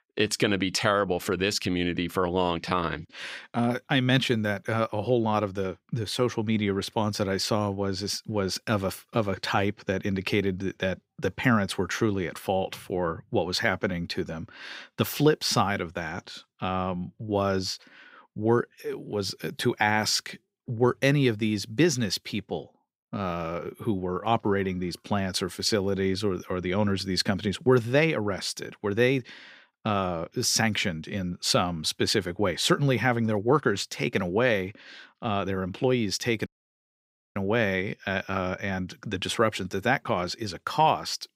it's going to be terrible for this community for a long time. Uh, I mentioned that uh, a whole lot of the, the social media response that I saw was was of a of a type that indicated that the parents were truly at fault for what was happening to them. The flip side of that um, was were was to ask: Were any of these business people uh, who were operating these plants or facilities or or the owners of these companies were they arrested? Were they uh, sanctioned in some specific way certainly having their workers taken away uh, their employees taken away uh, uh, and the disruption that that cause is a cost